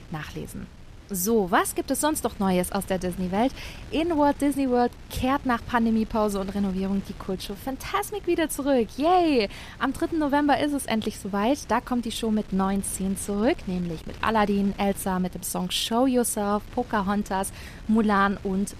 nachlesen. So, was gibt es sonst noch Neues aus der Disney-Welt? In Walt Disney World kehrt nach Pandemie-Pause und Renovierung die Kultshow Fantasmic wieder zurück. Yay! Am 3. November ist es endlich soweit. Da kommt die Show mit neun Szenen zurück, nämlich mit Aladdin, Elsa, mit dem Song Show Yourself, Pocahontas, Mulan und